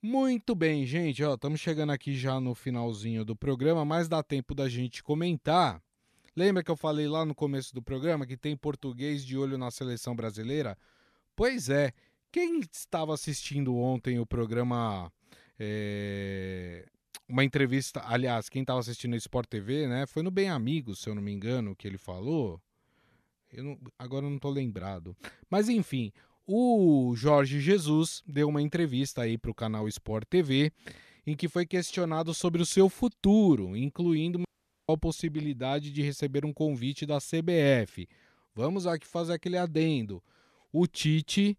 Muito bem, gente. ó, oh, Estamos chegando aqui já no finalzinho do programa, mas dá tempo da gente comentar. Lembra que eu falei lá no começo do programa que tem português de olho na seleção brasileira? Pois é, quem estava assistindo ontem o programa, é... uma entrevista, aliás, quem estava assistindo o Sport TV, né? Foi no Bem Amigo, se eu não me engano, o que ele falou. Eu não... agora eu não estou lembrado. Mas enfim. O Jorge Jesus deu uma entrevista aí para o canal Sport TV, em que foi questionado sobre o seu futuro, incluindo uma eventual possibilidade de receber um convite da CBF. Vamos aqui fazer aquele adendo. O Tite,